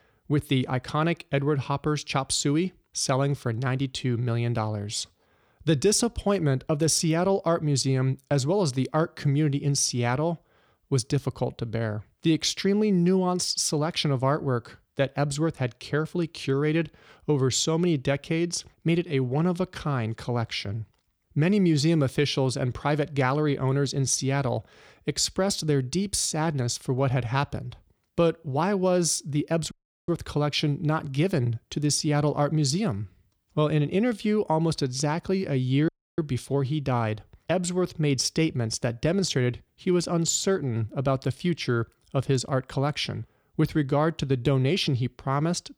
with the iconic Edward Hopper's Chop Suey selling for $92 million. The disappointment of the Seattle Art Museum, as well as the art community in Seattle, was difficult to bear. The extremely nuanced selection of artwork that Ebsworth had carefully curated over so many decades made it a one of a kind collection. Many museum officials and private gallery owners in Seattle expressed their deep sadness for what had happened. But why was the Ebsworth collection not given to the Seattle Art Museum? Well, in an interview almost exactly a year before he died, Ebsworth made statements that demonstrated he was uncertain about the future of his art collection. With regard to the donation he promised